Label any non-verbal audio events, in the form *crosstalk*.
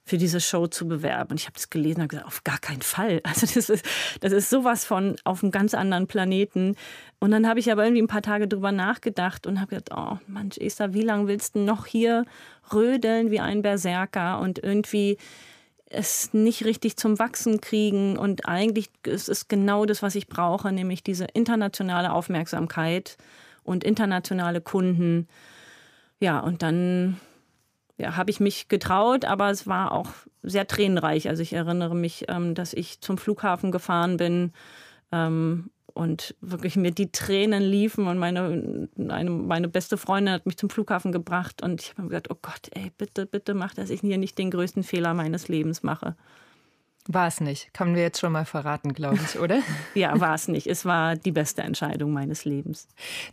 Für diese Show zu bewerben. Und ich habe das gelesen und gesagt, auf gar keinen Fall. Also, das ist, das ist sowas von auf einem ganz anderen Planeten. Und dann habe ich aber irgendwie ein paar Tage drüber nachgedacht und habe gedacht, oh, manch, Esther, wie lange willst du noch hier rödeln wie ein Berserker und irgendwie es nicht richtig zum Wachsen kriegen? Und eigentlich ist es genau das, was ich brauche, nämlich diese internationale Aufmerksamkeit und internationale Kunden. Ja, und dann. Ja, habe ich mich getraut, aber es war auch sehr tränenreich. Also ich erinnere mich, dass ich zum Flughafen gefahren bin und wirklich mir die Tränen liefen. Und meine, meine beste Freundin hat mich zum Flughafen gebracht. Und ich habe mir gesagt, oh Gott, ey, bitte, bitte mach, dass ich hier nicht den größten Fehler meines Lebens mache war es nicht? Kann wir jetzt schon mal verraten, glaube ich, oder? *laughs* ja, war es nicht. Es war die beste Entscheidung meines Lebens.